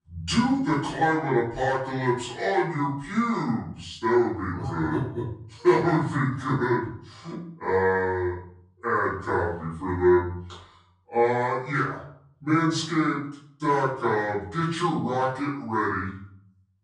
do the climate apocalypse on your pubes. That would be good. that would be good. Uh, ad copy for them. Uh, yeah, Manscaped.com. Get your rocket ready